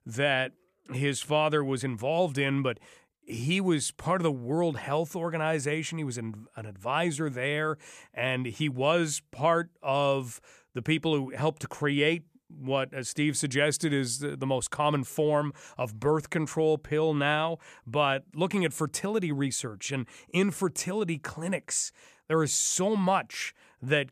that his father was involved in, but. He was part of the World Health Organization. He was an advisor there. And he was part of the people who helped to create what, as Steve suggested, is the most common form of birth control pill now. But looking at fertility research and infertility clinics, there is so much that